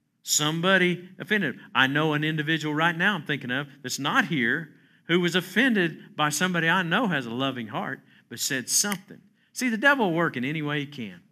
Somebody offended. I know an individual right now I'm thinking of that's not here who was offended by somebody I know has a loving heart, but said something. See the devil will work in any way he can?